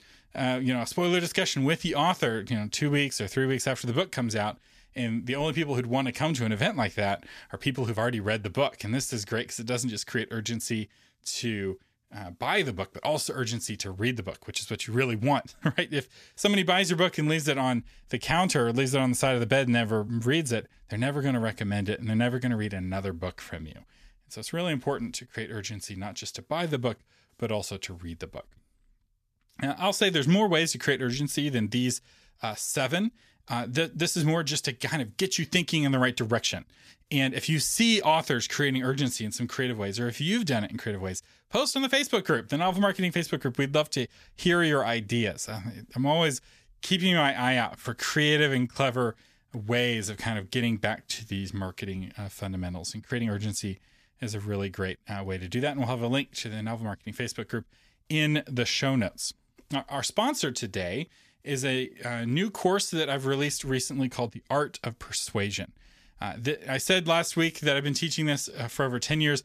uh, you know a spoiler discussion with the author you know two weeks or three weeks after the book comes out and the only people who'd want to come to an event like that are people who've already read the book and this is great because it doesn't just create urgency to uh, buy the book but also urgency to read the book which is what you really want right if somebody buys your book and leaves it on the counter or leaves it on the side of the bed and never reads it they're never going to recommend it and they're never going to read another book from you and so it's really important to create urgency not just to buy the book but also to read the book now i'll say there's more ways to create urgency than these uh, seven uh, th- this is more just to kind of get you thinking in the right direction and if you see authors creating urgency in some creative ways or if you've done it in creative ways post on the facebook group the novel marketing facebook group we'd love to hear your ideas i'm always keeping my eye out for creative and clever ways of kind of getting back to these marketing uh, fundamentals and creating urgency is a really great uh, way to do that. And we'll have a link to the Novel Marketing Facebook group in the show notes. Our, our sponsor today is a, a new course that I've released recently called The Art of Persuasion. Uh, th- I said last week that I've been teaching this uh, for over 10 years.